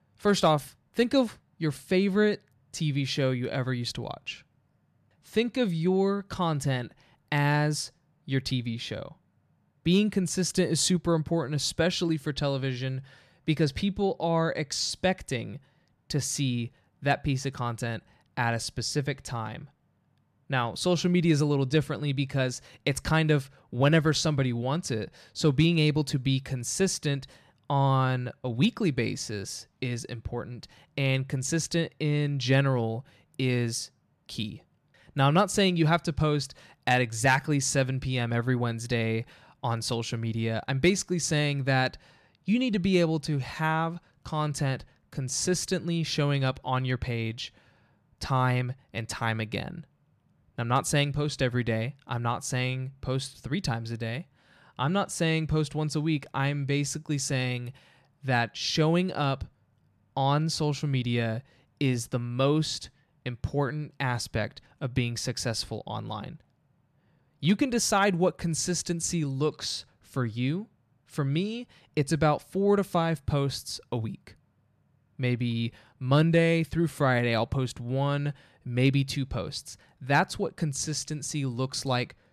First off, think of your favorite TV show you ever used to watch. Think of your content as your TV show. Being consistent is super important, especially for television, because people are expecting to see that piece of content at a specific time. Now, social media is a little differently because it's kind of whenever somebody wants it. So, being able to be consistent on a weekly basis is important, and consistent in general is key. Now, I'm not saying you have to post at exactly 7 p.m. every Wednesday. On social media, I'm basically saying that you need to be able to have content consistently showing up on your page time and time again. I'm not saying post every day, I'm not saying post three times a day, I'm not saying post once a week. I'm basically saying that showing up on social media is the most important aspect of being successful online. You can decide what consistency looks for you. For me, it's about 4 to 5 posts a week. Maybe Monday through Friday I'll post one, maybe two posts. That's what consistency looks like